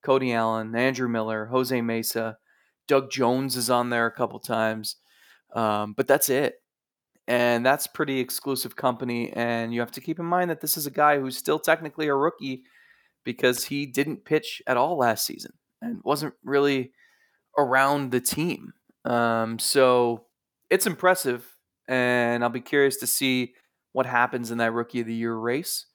Cody Allen, Andrew Miller, Jose Mesa. Doug Jones is on there a couple times. Um, but that's it. And that's pretty exclusive company. And you have to keep in mind that this is a guy who's still technically a rookie because he didn't pitch at all last season and wasn't really. Around the team. Um, so it's impressive, and I'll be curious to see what happens in that rookie of the year race.